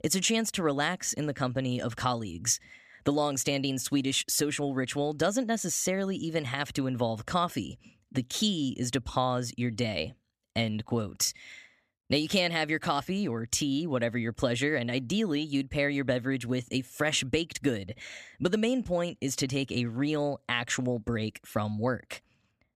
it's a chance to relax in the company of colleagues. The long-standing Swedish social ritual doesn't necessarily even have to involve coffee. The key is to pause your day, end quote. Now, you can have your coffee or tea, whatever your pleasure, and ideally you'd pair your beverage with a fresh baked good. But the main point is to take a real, actual break from work.